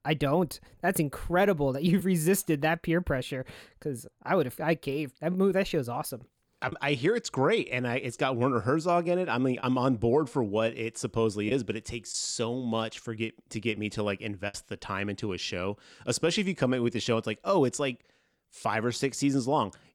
I don't that's incredible that you've resisted that peer pressure because I would have I caved that move that show is awesome i hear it's great and I, it's got werner herzog in it i'm like, I'm on board for what it supposedly is but it takes so much for get, to get me to like invest the time into a show especially if you come in with a show it's like oh it's like five or six seasons long